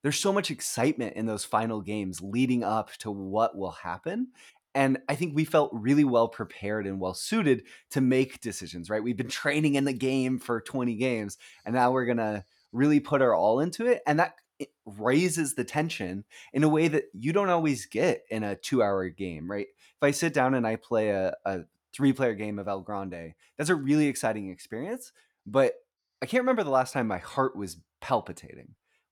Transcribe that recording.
there's so much excitement in those final games leading up to what will happen. And I think we felt really well prepared and well suited to make decisions. Right, we've been training in the game for 20 games, and now we're gonna really put our all into it. And that it raises the tension in a way that you don't always get in a two hour game. Right, if I sit down and I play a. a Three player game of El Grande. That's a really exciting experience. But I can't remember the last time my heart was palpitating.